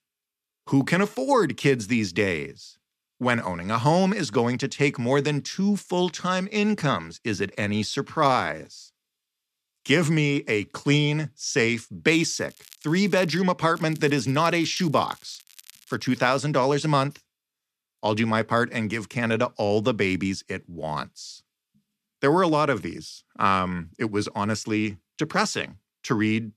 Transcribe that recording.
Who can afford kids these days? When owning a home is going to take more than two full time incomes, is it any surprise? Give me a clean, safe, basic three bedroom apartment that is not a shoebox for $2,000 a month. I'll do my part and give Canada all the babies it wants. There were a lot of these. Um, It was honestly depressing to read